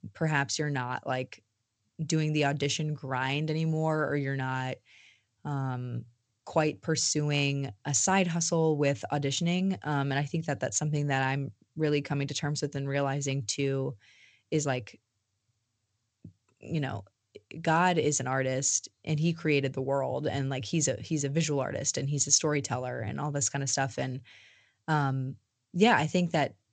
perhaps you're not like doing the audition grind anymore, or you're not. Um, quite pursuing a side hustle with auditioning um, and i think that that's something that i'm really coming to terms with and realizing too is like you know god is an artist and he created the world and like he's a he's a visual artist and he's a storyteller and all this kind of stuff and um, yeah i think that